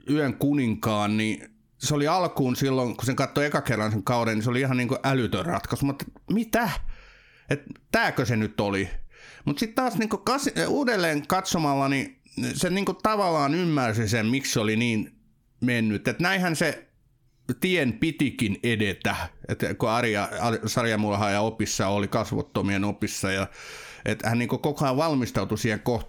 yön kuninkaan, niin se oli alkuun silloin, kun sen kattoi eka kerran sen kauden, niin se oli ihan niin kuin älytön ratkaisu, mutta mitä? Et tääkö se nyt oli? Mutta sitten taas niin kuin kasi, uudelleen katsomalla, niin se niin kuin tavallaan ymmärsi sen, miksi se oli niin mennyt, että se tien pitikin edetä, että kun Sarjamurhaaja opissa oli kasvottomien opissa ja että hän niin koko ajan valmistautui siihen